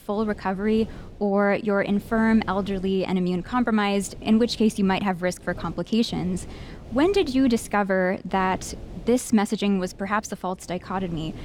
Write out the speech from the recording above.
full recovery, or you're infirm, elderly, and immune compromised, in which case you might have risk for complications. When did you discover that this messaging was perhaps a false dichotomy?